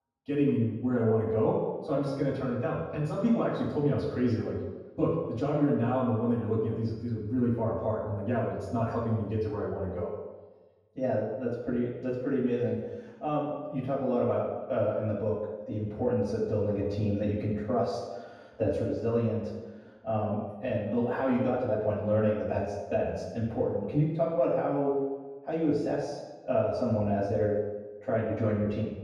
getting me to where I want to go. So I'm just gonna turn it down. And some people actually told me I was crazy. They're like, look, the job you're in now and the one that you're looking at these these are really far apart. And I'm like, yeah, but it's not helping me get to where I want to go. Yeah, that, that's pretty that's pretty amazing. Um, you talk a lot about uh, in the book the importance of building a team that you can trust, that's resilient, um, and the, how you got to that point. In learning that that's that's important. Can you talk about how how you assess uh, someone as they're trying to join your team?